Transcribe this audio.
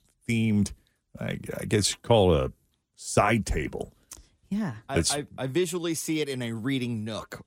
themed, I, I guess you call it a side table. Yeah, I, I, I visually see it in a reading nook